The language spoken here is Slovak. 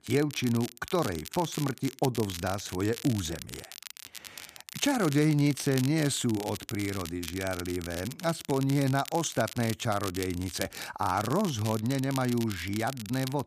dievčinu, ktorej po smrti odovzdá svoje územie. Čarodejnice nie sú od prírody žiarlivé, aspoň nie na ostatné čarodejnice a rozhodne nemajú žiadne